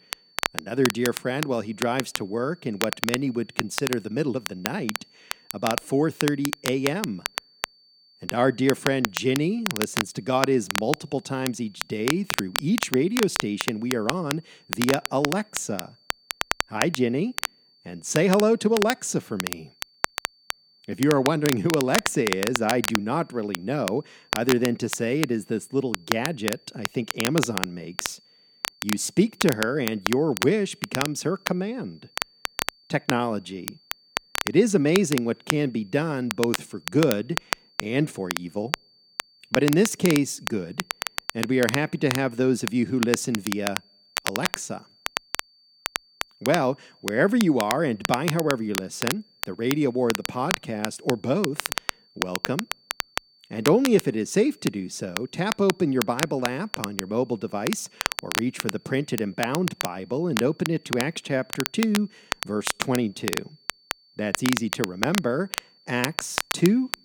another dear friend while he drives to work in what many would consider the middle of the night about 4:30 AM. And our dear friend Ginny listens to God Is multiple times each day through each radio station we are on via Alexa. Hi, Ginny, and say hello to Alexa for me. If you are wondering who Alexa is, I do not really know, other than to say it is this little gadget I think Amazon makes. You speak to her, and your wish becomes her command. Technology. It is amazing what can be done both for good and for evil, but in this case, good, and we are happy to have those of you who listen via Alexa. Well, wherever you are and by however you listen, the radio or the podcast or both, welcome. And only if it is safe to do so, tap open your Bible app on your mobile device or reach for the printed and bound Bible and open it to Acts chapter 2 verse 22. That's easy to remember Acts 2